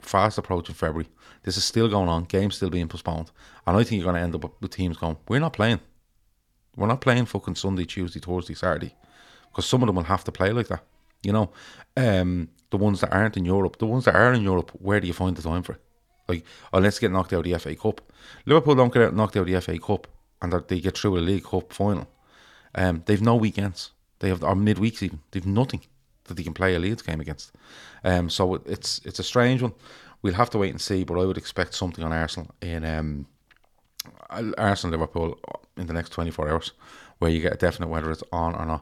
fast approaching February. This is still going on, games still being postponed. And I think you're going to end up with teams going, we're not playing. We're not playing fucking Sunday, Tuesday, Thursday, Saturday. Some of them will have to play like that, you know. Um, the ones that aren't in Europe, the ones that are in Europe, where do you find the time for it? Like, unless oh, let get knocked out of the FA Cup. Liverpool don't get knocked out of the FA Cup and they get through a League Cup final. Um, they've no weekends, they have our midweeks, even they've nothing that they can play a Leeds game against. Um, so it's it's a strange one. We'll have to wait and see, but I would expect something on Arsenal in um, Arsenal Liverpool in the next 24 hours. Where you get a definite whether it's on or not.